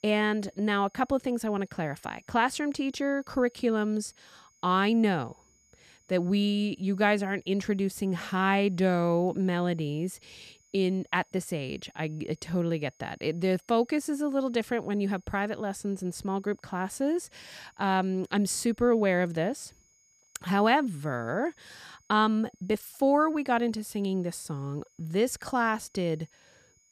And now a couple of things I want to clarify. Classroom teacher, curriculums, I know that we you guys aren't introducing high do melodies in at this age, I, I totally get that. It, the focus is a little different when you have private lessons and small group classes. Um, I'm super aware of this. However, um, before we got into singing this song, this class did